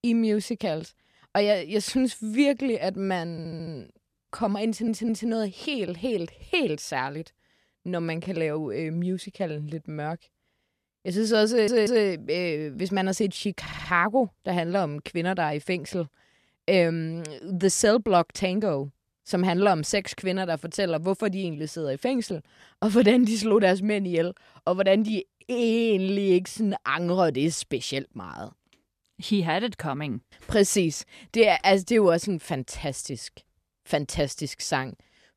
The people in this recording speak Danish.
i musicals. Og jeg, jeg synes virkelig, at man kommer ind til noget helt, helt, helt særligt, når man kan lave øh, musicalen lidt mørk. Jeg synes også, øh, hvis man har set Chicago, der handler om kvinder, der er i fængsel. Øh, the Cell Block Tango, som handler om seks kvinder, der fortæller, hvorfor de egentlig sidder i fængsel, og hvordan de slog deres mænd ihjel, og hvordan de egentlig ikke angrer det er specielt meget. He had it coming. Præcis. Det er, altså, det er jo også en fantastisk, fantastisk sang.